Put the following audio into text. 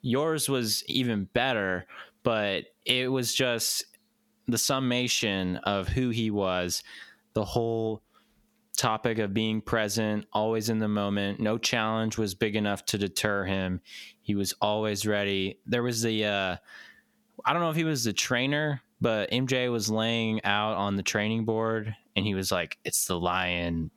Yours was even better, but it was just the summation of who he was. The whole. Topic of being present, always in the moment. No challenge was big enough to deter him. He was always ready. There was the uh, I don't know if he was the trainer, but MJ was laying out on the training board and he was like, It's the lion,